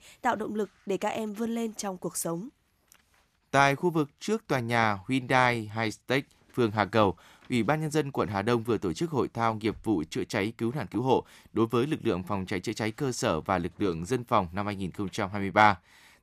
tạo động lực để các em vươn lên trong cuộc sống. Tại khu vực trước tòa nhà Hyundai High State, phường Hà Cầu, Ủy ban Nhân dân quận Hà Đông vừa tổ chức hội thao nghiệp vụ chữa cháy cứu nạn cứu hộ đối với lực lượng phòng cháy chữa cháy cơ sở và lực lượng dân phòng năm 2023.